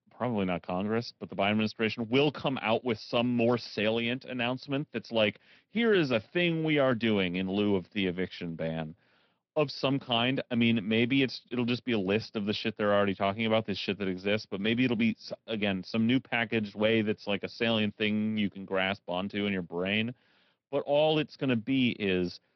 probably not Congress, but the Biden administration will come out with some more salient announcement that's like, here is a thing we are doing in lieu of the eviction ban of some kind. I mean, maybe it's it'll just be a list of the shit they're already talking about, this shit that exists, but maybe it'll be again some new packaged way that's like a salient thing you can grasp onto in your brain. But all it's going to be is